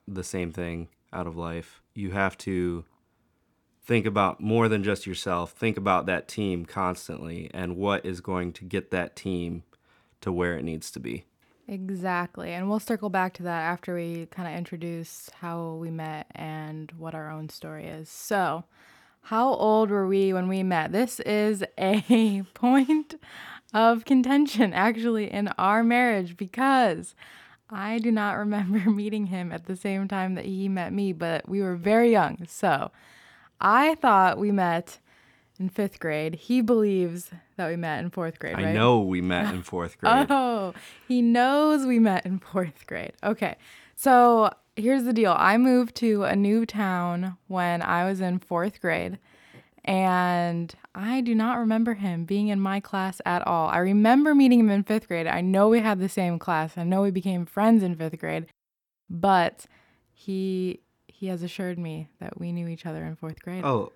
the same thing. Out of life, you have to think about more than just yourself, think about that team constantly and what is going to get that team to where it needs to be. Exactly. And we'll circle back to that after we kind of introduce how we met and what our own story is. So, how old were we when we met? This is a point of contention actually in our marriage because i do not remember meeting him at the same time that he met me but we were very young so i thought we met in fifth grade he believes that we met in fourth grade i right? know we met yeah. in fourth grade oh he knows we met in fourth grade okay so here's the deal i moved to a new town when i was in fourth grade and I do not remember him being in my class at all. I remember meeting him in 5th grade. I know we had the same class. I know we became friends in 5th grade. But he he has assured me that we knew each other in 4th grade. Oh,